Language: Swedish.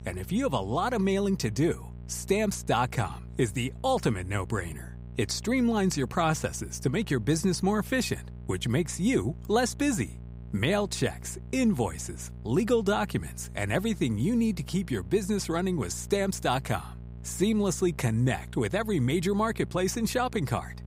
And if you have a lot of mailing to do, Stamps.com is the ultimate no brainer. It streamlines your processes to make your business more efficient, which makes you less busy. Mail checks, invoices, legal documents, and everything you need to keep your business running with Stamps.com seamlessly connect with every major marketplace and shopping cart.